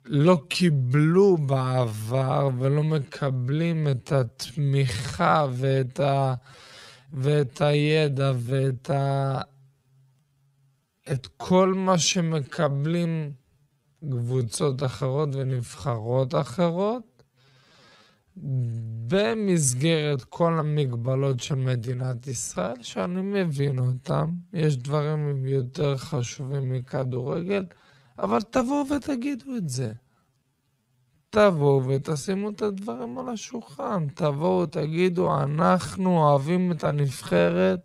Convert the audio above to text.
לא קיבלו בעבר, ולא מקבלים את התמיכה ואת, ה... ואת הידע ואת ה... כל מה שמקבלים קבוצות אחרות ונבחרות אחרות. במסגרת כל המגבלות של מדינת ישראל, שאני מבין אותן, יש דברים יותר חשובים מכדורגל, אבל תבואו ותגידו את זה. תבואו ותשימו את הדברים על השולחן. תבואו תגידו, אנחנו אוהבים את